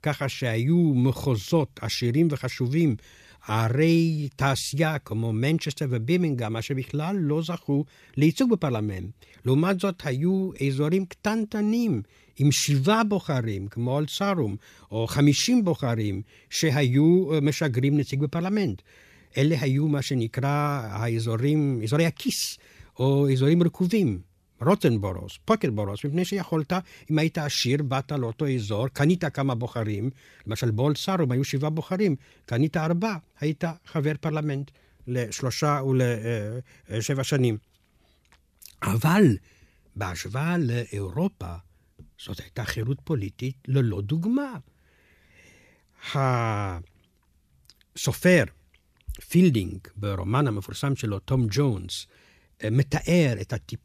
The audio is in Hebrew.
ככה שהיו מחוזות עשירים וחשובים. ערי תעשייה כמו מנצ'סטר ובימינגה, מה שבכלל לא זכו לייצוג בפרלמנט. לעומת זאת היו אזורים קטנטנים עם שבעה בוחרים כמו אלסארום או חמישים בוחרים שהיו משגרים נציג בפרלמנט. אלה היו מה שנקרא האזורים, אזורי הכיס או אזורים רקובים. רוטנבורוס, פוקרבורוס, מפני שיכולת, אם היית עשיר, באת לאותו לא אזור, קנית כמה בוחרים, למשל בול סארום היו שבעה בוחרים, קנית ארבע, היית חבר פרלמנט לשלושה ולשבע שנים. אבל בהשוואה לאירופה, זאת הייתה חירות פוליטית ללא דוגמה. הסופר פילדינג ברומן המפורסם שלו, תום ג'ונס, מתאר את